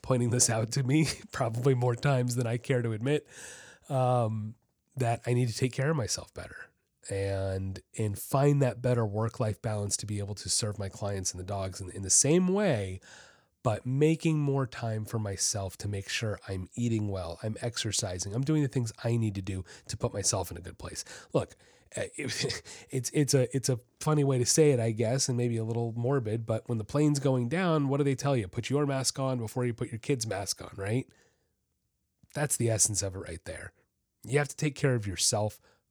Pointing this out to me probably more times than I care to admit, um, that I need to take care of myself better and and find that better work life balance to be able to serve my clients and the dogs in, in the same way, but making more time for myself to make sure I'm eating well, I'm exercising, I'm doing the things I need to do to put myself in a good place. Look. It, it, it's, it's a it's a funny way to say it i guess and maybe a little morbid but when the plane's going down what do they tell you put your mask on before you put your kids mask on right that's the essence of it right there you have to take care of yourself